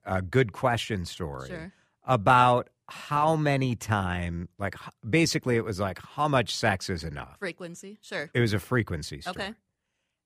a good question story sure. about how many time like basically it was like how much sex is enough? Frequency. Sure. It was a frequency. Story. Okay.